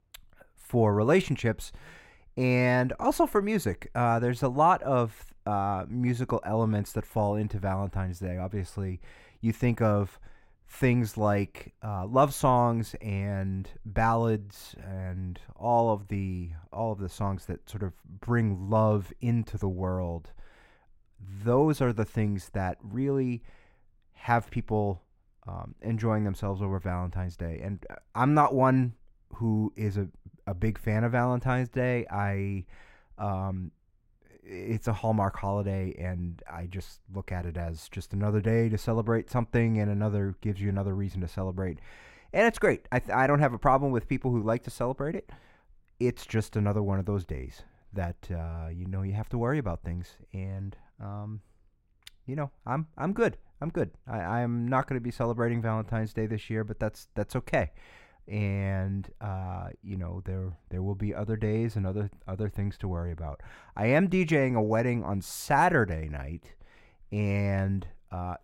for relationships and also for music uh, there's a lot of uh, musical elements that fall into valentine's day obviously you think of things like uh, love songs and ballads and all of the all of the songs that sort of bring love into the world those are the things that really have people um, enjoying themselves over valentine's day and i'm not one who is a a big fan of Valentine's Day. I, um, it's a hallmark holiday, and I just look at it as just another day to celebrate something, and another gives you another reason to celebrate, and it's great. I, I don't have a problem with people who like to celebrate it. It's just another one of those days that uh, you know you have to worry about things, and um, you know I'm I'm good. I'm good. I am not going to be celebrating Valentine's Day this year, but that's that's okay. And, uh, you know, there, there will be other days and other, other things to worry about. I am DJing a wedding on Saturday night, and